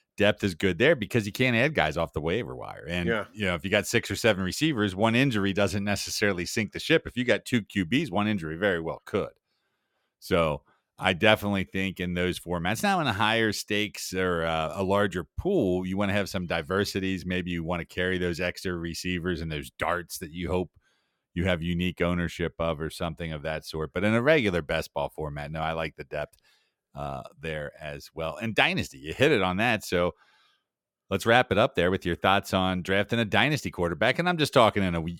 Depth is good there because you can't add guys off the waiver wire. And, yeah. you know, if you got six or seven receivers, one injury doesn't necessarily sink the ship. If you got two QBs, one injury very well could. So I definitely think in those formats, now in a higher stakes or a, a larger pool, you want to have some diversities. Maybe you want to carry those extra receivers and those darts that you hope you have unique ownership of or something of that sort. But in a regular best ball format, no, I like the depth. Uh, there as well. And Dynasty, you hit it on that. So let's wrap it up there with your thoughts on drafting a Dynasty quarterback. And I'm just talking in a